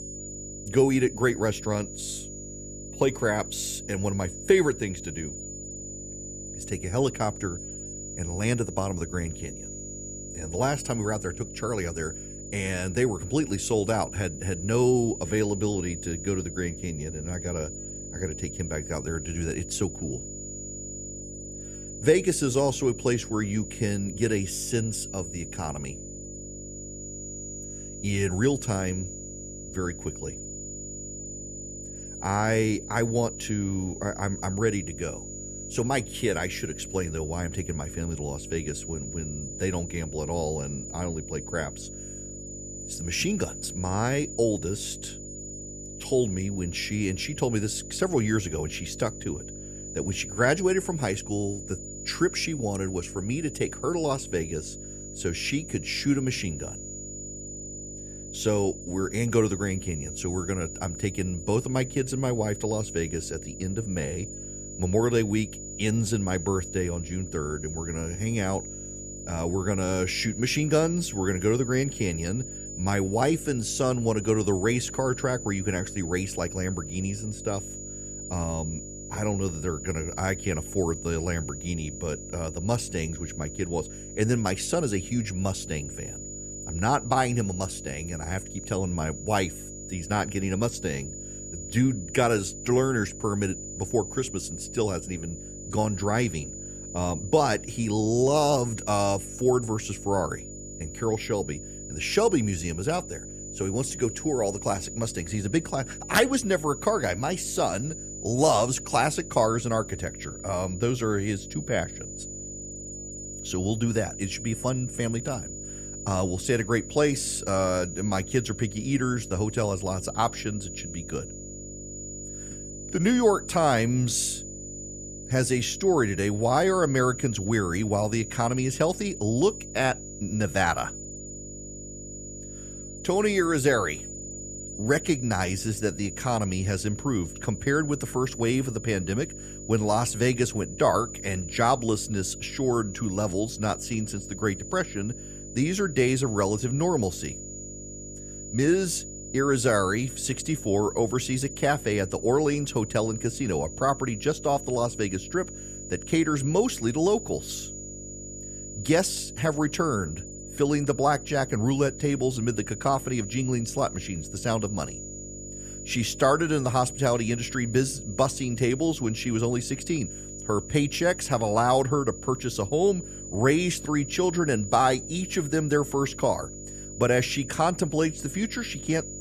go eat at great restaurants, play craps, and one of my favorite things to do is take a helicopter and land at the bottom of the Grand Canyon. And the last time we were out there I took Charlie out there and they were completely sold out had had no availability to go to the Grand Canyon and I got to I got to take him back out there to do that. It's so cool. Vegas is also a place where you can get a sense of the economy in real time very quickly. I I want to I, I'm, I'm ready to go. So my kid, I should explain though, why I'm taking my family to Las Vegas when when they don't gamble at all and I only play craps. It's the machine guns. My oldest told me when she and she told me this several years ago and she stuck to it, that when she graduated from high school, the trip she wanted was for me to take her to Las Vegas so she could shoot a machine gun. So we're and go to the Grand Canyon. So we're gonna, I'm taking both of my kids and my wife to Las Vegas at the end of May memorial day week ends in my birthday on june 3rd and we're going to hang out uh, we're going to shoot machine guns we're going to go to the grand canyon my wife and son want to go to the race car track where you can actually race like lamborghinis and stuff um, i don't know that they're going to i can't afford the lamborghini but uh, the mustangs which my kid wants and then my son is a huge mustang fan i'm not buying him a mustang and i have to keep telling my wife he's not getting a mustang Dude got his learner's permit before Christmas and still hasn't even gone driving. Um, but he loved uh, Ford versus Ferrari and Carol Shelby. And the Shelby Museum is out there. So he wants to go tour all the classic Mustangs. He's a big class. I was never a car guy. My son loves classic cars and architecture. Um, those are his two passions. So we'll do that. It should be a fun family time. Uh, we'll stay at a great place. Uh, my kids are picky eaters. The hotel has lots of options. It should be good. The New York Times has a story today. Why are Americans weary while the economy is healthy? Look at Nevada. Tony Irizarry recognizes that the economy has improved compared with the first wave of the pandemic when Las Vegas went dark and joblessness shored to levels not seen since the Great Depression. These are days of relative normalcy. Ms. Irizarry, 64, oversees a cafe at the Orleans Hotel and Casino, a property just off the Las Vegas Strip that caters mostly to locals. Guests have returned, filling the blackjack and roulette tables amid the cacophony of jingling slot machines, the sound of money. She started in the hospitality industry, bussing tables when she was only 16. Her paychecks have allowed her to purchase a home, raise three children, and buy each of them their first car. But as she contemplates the future, she can't